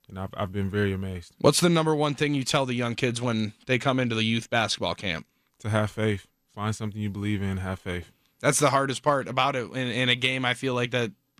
And I've, I've been very amazed. What's the number one thing you tell the young kids when they come into the youth basketball camp? To have faith. Find something you believe in, have faith. That's the hardest part about it, in, in a game, I feel like that